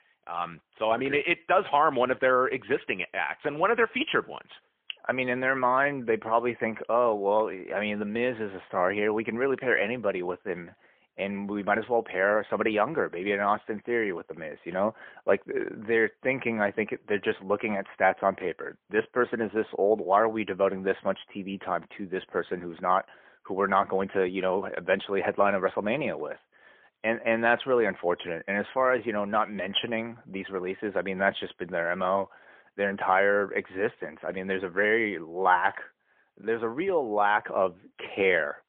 Um, so I Agreed. mean, it, it does harm one of their existing acts and one of their featured ones. I mean, in their mind, they probably think, "Oh, well, I mean, the Miz is a star here. We can really pair anybody with him, and we might as well pair somebody younger, maybe an Austin Theory with the Miz." You know, like they're thinking. I think they're just looking at stats on paper. This person is this old. Why are we devoting this much TV time to this person who's not, who we're not going to, you know, eventually headline a WrestleMania with? And and that's really unfortunate. And as far as you know, not mentioning these releases, I mean, that's just been their mo. Their entire existence. I mean, there's a very lack, there's a real lack of care